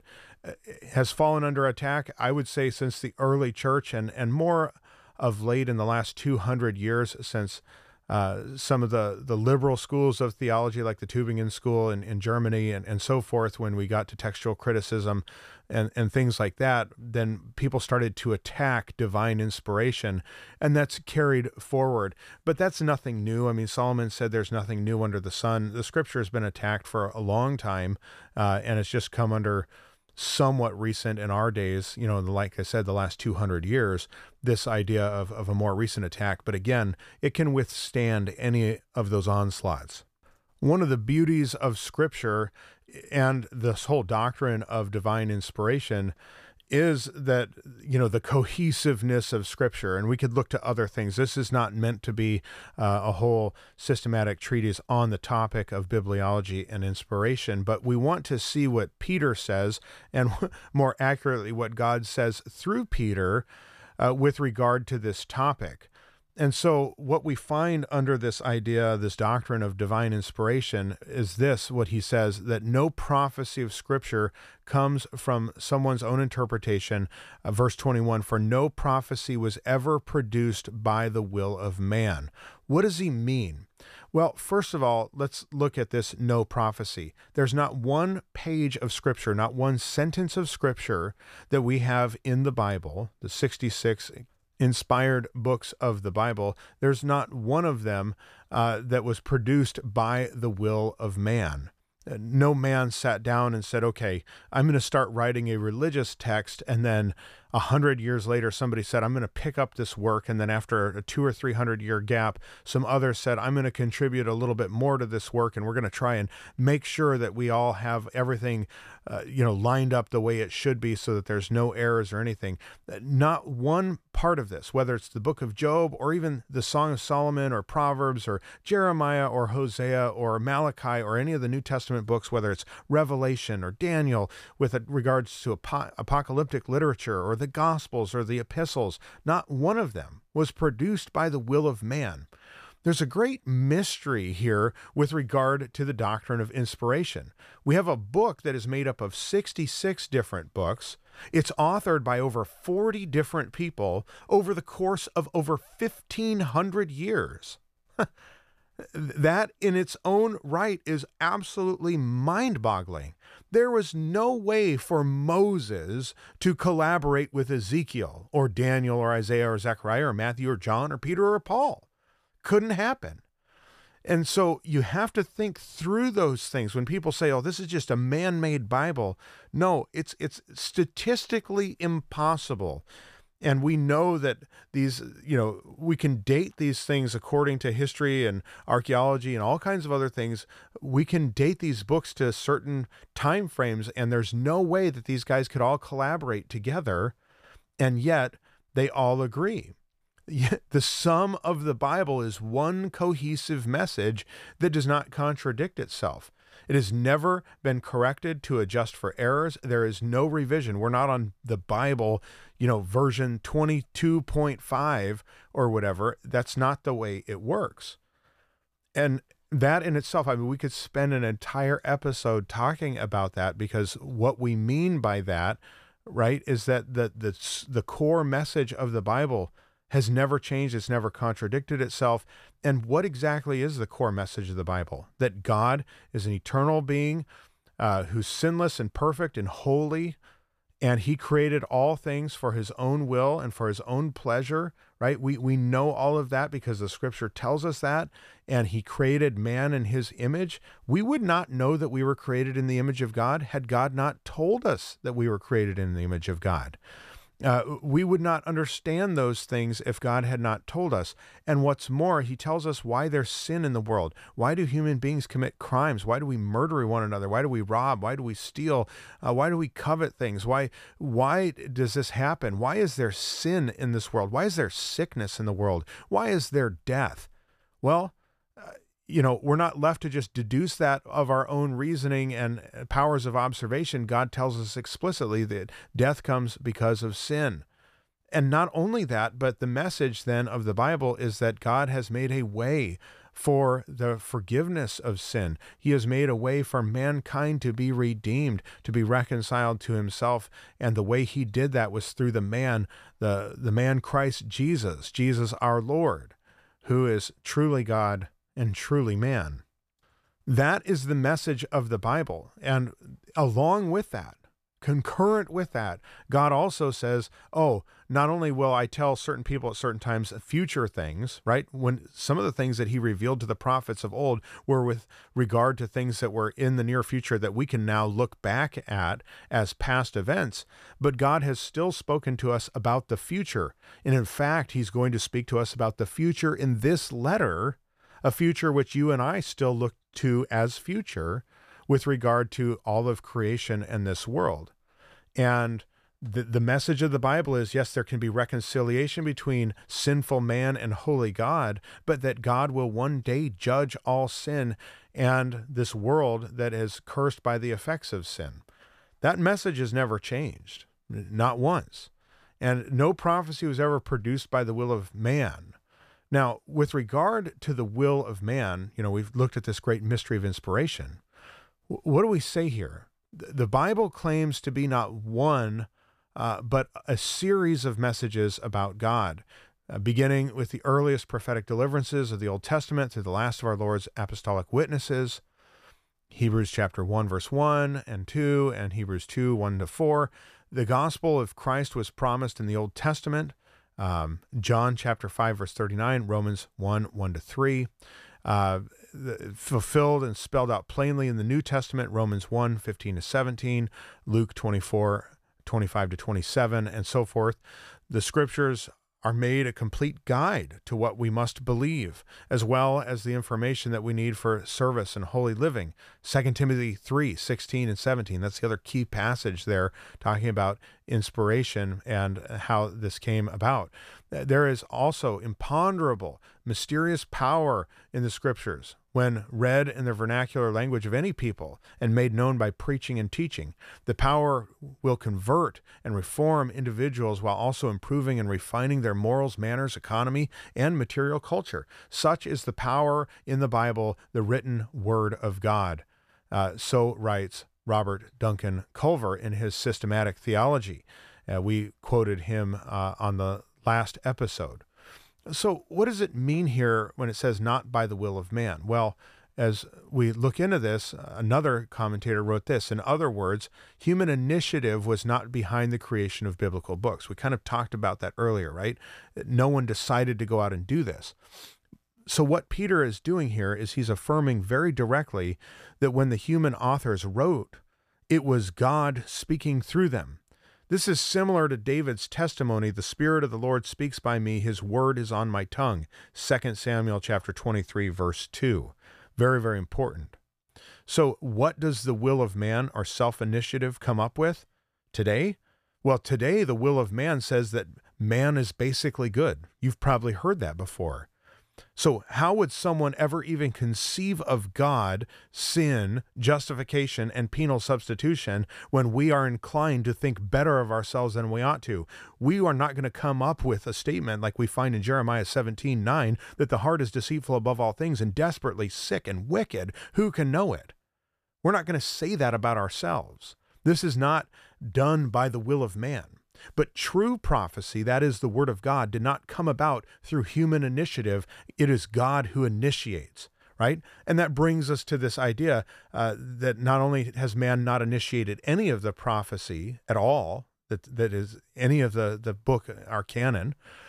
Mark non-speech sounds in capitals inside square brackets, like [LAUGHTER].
has fallen under attack, I would say, since the early church and, and more of late in the last 200 years since. Uh, some of the the liberal schools of theology, like the Tubingen school in, in Germany and, and so forth, when we got to textual criticism and, and things like that, then people started to attack divine inspiration, and that's carried forward. But that's nothing new. I mean, Solomon said there's nothing new under the sun. The Scripture has been attacked for a long time, uh, and it's just come under. Somewhat recent in our days, you know, like I said, the last 200 years, this idea of, of a more recent attack. But again, it can withstand any of those onslaughts. One of the beauties of scripture and this whole doctrine of divine inspiration is that you know the cohesiveness of scripture and we could look to other things this is not meant to be uh, a whole systematic treatise on the topic of bibliology and inspiration but we want to see what peter says and more accurately what god says through peter uh, with regard to this topic and so what we find under this idea this doctrine of divine inspiration is this what he says that no prophecy of scripture comes from someone's own interpretation verse 21 for no prophecy was ever produced by the will of man what does he mean well first of all let's look at this no prophecy there's not one page of scripture not one sentence of scripture that we have in the bible the 66 Inspired books of the Bible. There's not one of them uh, that was produced by the will of man. Uh, no man sat down and said, "Okay, I'm going to start writing a religious text." And then a hundred years later, somebody said, "I'm going to pick up this work." And then after a two or three hundred year gap, some others said, "I'm going to contribute a little bit more to this work." And we're going to try and make sure that we all have everything, uh, you know, lined up the way it should be, so that there's no errors or anything. Uh, not one part of this whether it's the book of job or even the song of solomon or proverbs or jeremiah or hosea or malachi or any of the new testament books whether it's revelation or daniel with regards to ap- apocalyptic literature or the gospels or the epistles not one of them was produced by the will of man there's a great mystery here with regard to the doctrine of inspiration we have a book that is made up of 66 different books it's authored by over 40 different people over the course of over 1,500 years. [LAUGHS] that, in its own right, is absolutely mind boggling. There was no way for Moses to collaborate with Ezekiel or Daniel or Isaiah or Zechariah or Matthew or John or Peter or Paul. Couldn't happen. And so you have to think through those things. When people say, oh, this is just a man made Bible, no, it's, it's statistically impossible. And we know that these, you know, we can date these things according to history and archaeology and all kinds of other things. We can date these books to certain time frames, and there's no way that these guys could all collaborate together, and yet they all agree. Yet the sum of the Bible is one cohesive message that does not contradict itself. It has never been corrected to adjust for errors. There is no revision. We're not on the Bible, you know, version 22.5 or whatever. That's not the way it works. And that in itself, I mean, we could spend an entire episode talking about that because what we mean by that, right, is that the, the, the core message of the Bible. Has never changed. It's never contradicted itself. And what exactly is the core message of the Bible? That God is an eternal being, uh, who's sinless and perfect and holy, and He created all things for His own will and for His own pleasure. Right? We we know all of that because the Scripture tells us that. And He created man in His image. We would not know that we were created in the image of God had God not told us that we were created in the image of God. Uh, we would not understand those things if God had not told us. And what's more, he tells us why there's sin in the world. Why do human beings commit crimes? Why do we murder one another? Why do we rob? Why do we steal? Uh, why do we covet things? Why, why does this happen? Why is there sin in this world? Why is there sickness in the world? Why is there death? Well, you know we're not left to just deduce that of our own reasoning and powers of observation god tells us explicitly that death comes because of sin and not only that but the message then of the bible is that god has made a way for the forgiveness of sin he has made a way for mankind to be redeemed to be reconciled to himself and the way he did that was through the man the, the man christ jesus jesus our lord who is truly god and truly, man. That is the message of the Bible. And along with that, concurrent with that, God also says, Oh, not only will I tell certain people at certain times future things, right? When some of the things that He revealed to the prophets of old were with regard to things that were in the near future that we can now look back at as past events, but God has still spoken to us about the future. And in fact, He's going to speak to us about the future in this letter. A future which you and I still look to as future with regard to all of creation and this world. And the, the message of the Bible is yes, there can be reconciliation between sinful man and holy God, but that God will one day judge all sin and this world that is cursed by the effects of sin. That message has never changed, not once. And no prophecy was ever produced by the will of man. Now, with regard to the will of man, you know, we've looked at this great mystery of inspiration. W- what do we say here? Th- the Bible claims to be not one uh, but a series of messages about God, uh, beginning with the earliest prophetic deliverances of the Old Testament through the last of our Lord's apostolic witnesses, Hebrews chapter one, verse one and two, and Hebrews two, one to four. The gospel of Christ was promised in the Old Testament. Um, john chapter 5 verse 39 romans 1 1 to uh, 3 fulfilled and spelled out plainly in the new testament romans 1 15 to 17 luke 24 25 to 27 and so forth the scriptures are made a complete guide to what we must believe, as well as the information that we need for service and holy living. Second Timothy three, sixteen and seventeen. That's the other key passage there talking about inspiration and how this came about. There is also imponderable, mysterious power in the scriptures. When read in the vernacular language of any people and made known by preaching and teaching, the power will convert and reform individuals while also improving and refining their morals, manners, economy, and material culture. Such is the power in the Bible, the written word of God. Uh, so writes Robert Duncan Culver in his Systematic Theology. Uh, we quoted him uh, on the last episode. So, what does it mean here when it says not by the will of man? Well, as we look into this, another commentator wrote this. In other words, human initiative was not behind the creation of biblical books. We kind of talked about that earlier, right? That no one decided to go out and do this. So, what Peter is doing here is he's affirming very directly that when the human authors wrote, it was God speaking through them. This is similar to David's testimony, the spirit of the Lord speaks by me, his word is on my tongue. 2nd Samuel chapter 23 verse 2. Very very important. So what does the will of man or self-initiative come up with today? Well, today the will of man says that man is basically good. You've probably heard that before so how would someone ever even conceive of god sin justification and penal substitution when we are inclined to think better of ourselves than we ought to we are not going to come up with a statement like we find in jeremiah 17:9 that the heart is deceitful above all things and desperately sick and wicked who can know it we're not going to say that about ourselves this is not done by the will of man but true prophecy, that is the word of God, did not come about through human initiative. It is God who initiates, right? And that brings us to this idea uh, that not only has man not initiated any of the prophecy at all, that, that is any of the, the book, our canon,